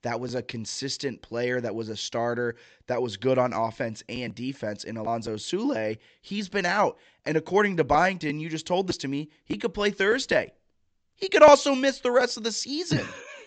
that was a consistent player that was a starter that was good on offense and defense in Alonzo Sule, he's been out, and according to Byington, you just told this to me he could play Thursday, he could also miss the rest of the season.